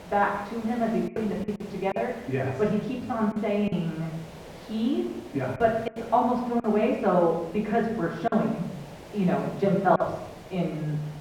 back to him as he's putting the pieces together. Yes. But he keeps on saying he. Yeah. But it's almost thrown away. So, because we're showing, you know, Jim Phelps in